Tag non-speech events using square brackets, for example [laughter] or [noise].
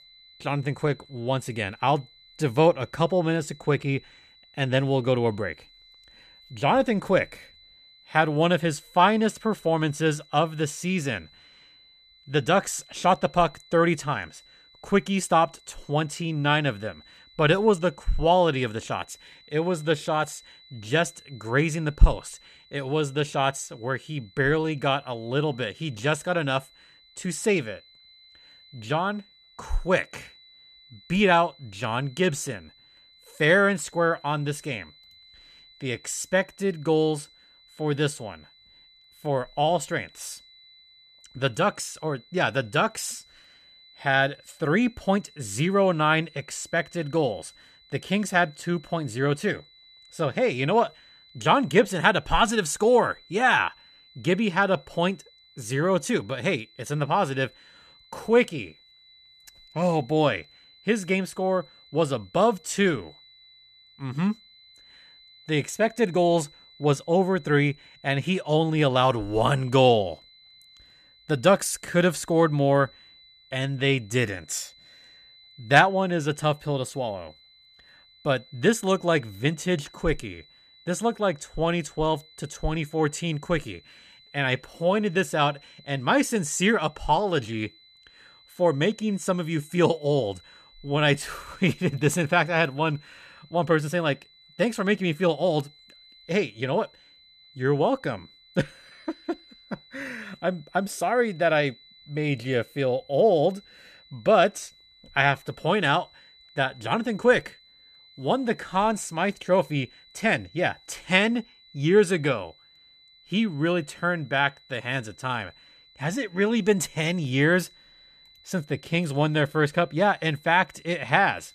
Jonathan Quick once again. I'll devote a couple minutes to Quickie. And then we'll go to a break. Jonathan Quick had one of his finest performances of the season. The Ducks shot the puck 30 times. Quickie stopped 29 of them, but it was the quality of the shots. It was the shots just grazing the post. It was the shots where he barely got a little bit. He just got enough to save it. John Quick beat out John Gibson fair and square on this game the expected goals for this one for all strengths the ducks or yeah the ducks had 3.09 expected goals the kings had 2.02 so hey you know what john gibson had a positive score yeah gibby had a point 02 but hey it's in the positive quickie oh boy his game score was above 2 Mm-hmm. The expected goals was over three, and he only allowed one goal. The Ducks could have scored more, and they didn't. That one is a tough pill to swallow. But this looked like vintage Quickie. This looked like 2012 to 2014 Quickie. And I pointed this out, and my sincere apology for making some of you feel old when I tweeted this. In fact, I had one. One person saying like thanks for making me feel old hey you know what you're welcome [laughs] I'm, I'm sorry that i made you feel old but i have to point out that jonathan quick won the con smythe trophy 10 yeah 10 years ago he really turned back the hands of time has it really been 10 years since the kings won their first cup yeah in fact it has